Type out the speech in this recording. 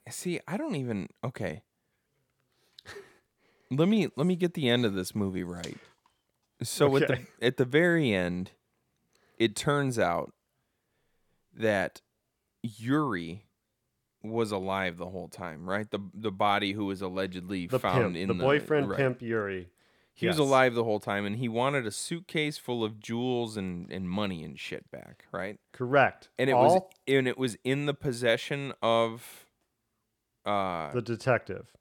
See, I don't even. Okay. let me let me get the end of this movie right. So okay. at, the, at the very end, it turns out that Yuri was alive the whole time, right the the body who was allegedly the found pimp, in the, the boyfriend right. pimp Yuri. He yes. was alive the whole time, and he wanted a suitcase full of jewels and, and money and shit back, right? Correct. And All? it was and it was in the possession of uh, the detective,